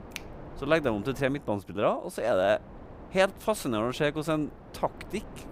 Så legger de om til tre midtbanespillere. Det helt fascinerende å se hvordan en taktikk,